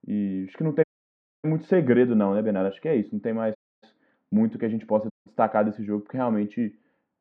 e acho que não tem muito segredo não né Bernardo acho que é isso não tem mais muito que a gente possa destacar desse jogo porque realmente